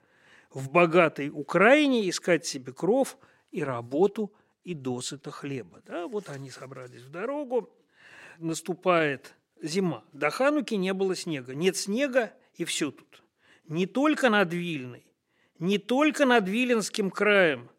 В богатой Украине искать себе кров и работу, и досыта хлеба. Да? Вот они собрались в дорогу. Наступает зима. До Хануки не было снега. Нет снега, и все тут. Не только над Вильной, не только над Вилинским краем,